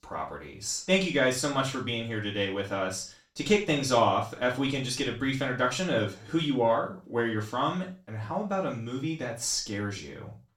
properties. Thank you guys so much for being here today with us. To kick things off, if we can just get a brief introduction of who you are, where you're from, and how about a movie that scares you?